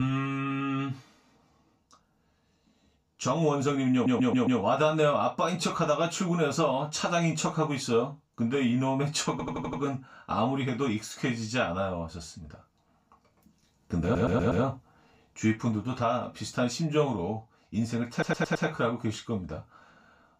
정 원석님은요, 와닿네요. 아빠인 척 하다가 출근해서 차장인 척 하고 있어요. 근데 이놈의 척은 아무리 해도 익숙해지지 않아요. 하셨습니다. 근데요, 주위 분들도 다 비슷한 심정으로 인생을 태클하고 계실 겁니다.